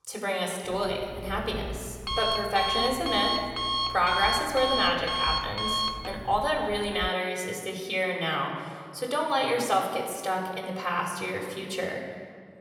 to bring us joy and happiness but perfection is a myth progress is where the magic happens and all that really matters is the here and now so don't let yourself get stuck in the past or your future